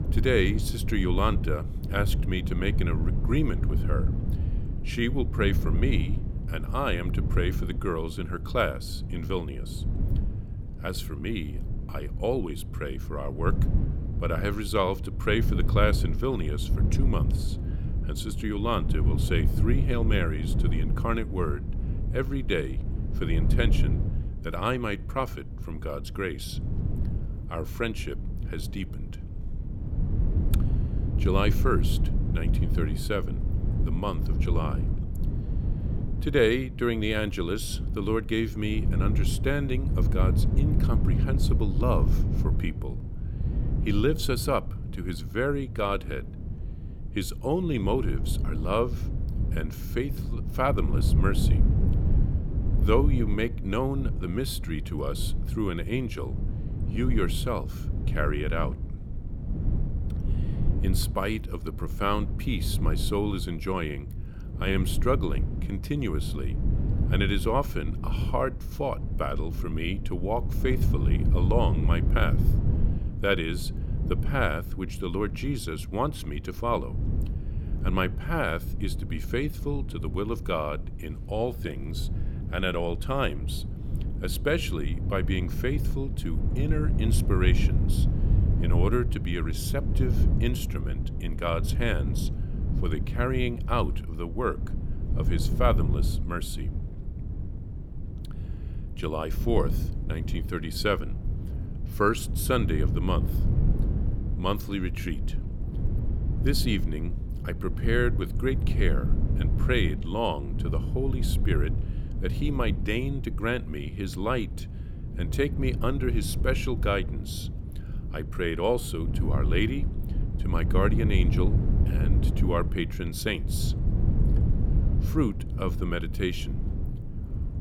today sister yolanta asked me to make an agreement with her she will pray for me and i am to pray for the girls in her class in vilnius as for me i always pray for our work but I have resolved to pray for the class in Vilnius for two months, and Sister Yolante will say three Hail Marys to the Incarnate Word every day for the intention that I might profit from God's grace. Our friendship has deepened. July 1st, 1937, the month of July. Today, during the Angelus, the Lord gave me an understanding of God's incomprehensible love for people. He lifts us up to his very Godhead. His only motives are love and faithl- fathomless mercy. Though you make known the mystery to us through an angel, you yourself carry it out. In spite of the profound peace my soul is enjoying, I am struggling continuously, and it is often a hard fought battle for me to walk faithfully along my path. That is, the path which the Lord Jesus wants me to follow. And my path is to be faithful to the will of God in all things and at all times, especially by being faithful to inner inspirations, in order to be a receptive instrument in God's hands for the carrying out of the work of His fathomless mercy. July 4, 1937 First Sunday of the Month.--Monthly Retreat.--This evening I prepared with great care and prayed long to the Holy Spirit that He might deign to grant me His light and take me under His special guidance. I prayed also to Our Lady, to my guardian angel, and to our patron saints. Fruit of the